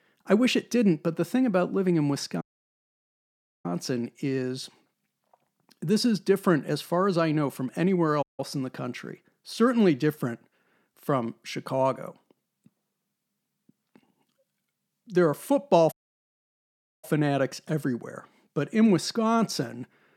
I wish it didn't, but the thing about living in Wisconsin is this is different, as far as I know, from anywhere else in the country. Certainly different from Chicago. There are football fanatics everywhere, but in Wisconsin,